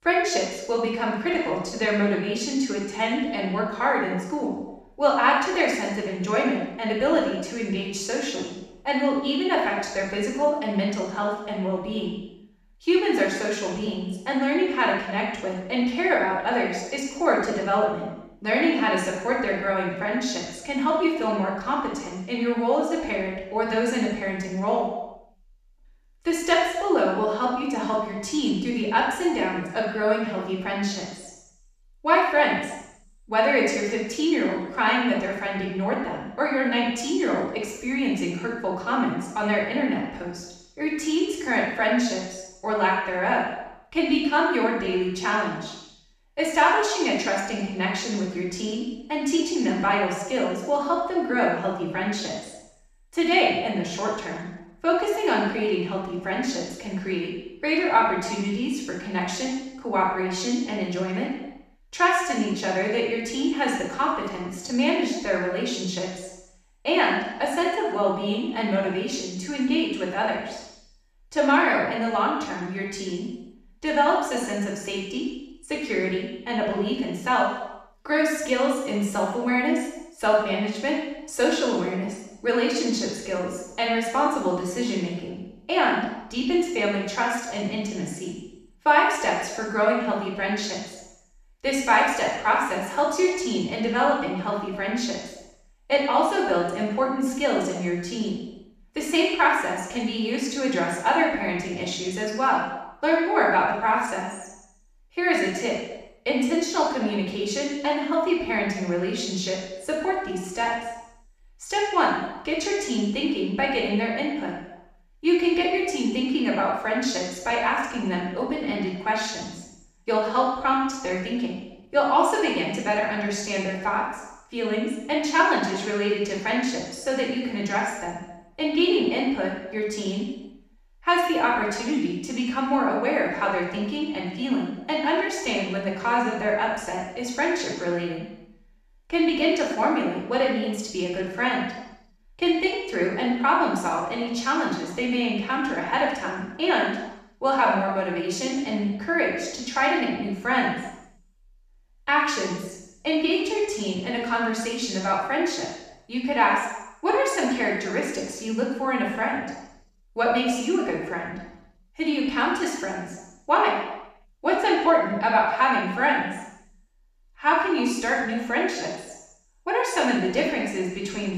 friendships will become critical to their motivation to attend and work hard in school, will add to their sense of enjoyment and ability to engage socially, and will even affect their physical and mental health and well being. Humans are social beings, and learning how to connect with and care about others is core to development. Learning how to support their growing friendships can help you feel more competent in your role as a parent or those in a parenting role. The steps below will help you to help your teen through the ups and downs of growing healthy friendships. Why friends? Whether it's your 15 year old crying that their friend ignored them or your 19 year old experiencing hurtful comments on their internet post, your teen's current friendships, or lack thereof, can become your daily challenge. Establishing a trusting connection with your teen and teaching them vital skills will help them grow healthy friendships. Today, in the short term, focusing on creating healthy friendships can create greater opportunities for connection, cooperation, and enjoyment, trust in each other that your teen has the competence to manage their relationships, and a sense of well being and motivation to engage with others. Tomorrow, in the long term, your teen develops a sense of safety. Security and a belief in self grows skills in self awareness, self management, social awareness, relationship skills, and responsible decision making, and deepens family trust and intimacy. Five Steps for Growing Healthy Friendships This five step process helps your teen in developing healthy friendships. It also builds important skills in your teen. The same process can be used to address other parenting issues as well. Learn more about the process. Here is a tip. Intentional communication and a healthy parenting relationship support these steps. Step 1 Get your teen thinking by getting their input. You can get your teen thinking about friendships by asking them open ended questions. You'll help prompt their thinking. You'll also begin to better understand their thoughts, feelings, and challenges related to friendships so that you can address them. In gaining input, your teen, has the opportunity to become more aware of how they're thinking and feeling and understand when the cause of their upset is friendship related. Can begin to formulate what it means to be a good friend. Can think through and problem solve any challenges they may encounter ahead of time and will have more motivation and courage to try to make new friends. Actions Engage your teen in a conversation about friendship. You could ask, What are some characteristics you look for in a friend? What makes you a good friend? Who do you count as friends? Why? What's important about having friends? How can you start new friendships? What are some of the differences between